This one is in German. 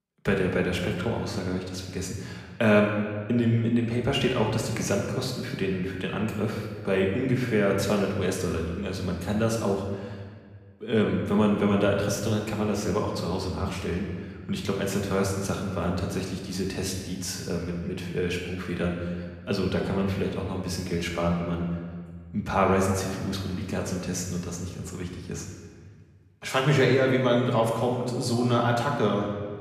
bei der bei der Aussage habe ich das vergessen. Ähm in dem in dem Paper steht auch, dass die Gesamtkosten für den für den Angriff bei ungefähr 200 US Dollar liegen. Also man kann das auch ähm, wenn man wenn man da Interesse drin hat, kann man das selber auch zu Hause nachstellen und ich glaube, eins der teuersten Sachen waren tatsächlich diese Testleads äh, mit mit äh, Sprungfedern. Also da kann man vielleicht auch noch ein bisschen Geld sparen, wenn man ein paar Ryzen CPUs rumliegen hat zum Testen und das nicht ganz so wichtig ist. Ich frage mich ja eher, wie man drauf kommt, so eine Attacke